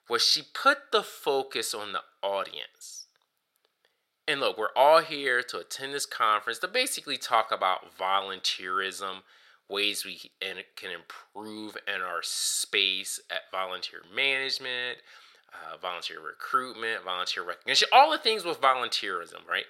Was well, she put the focus on the audience? And look, we're all here to attend this conference to basically talk about volunteerism, ways we can improve in our space at volunteer management, uh, volunteer recruitment, volunteer recognition, all the things with volunteerism, right?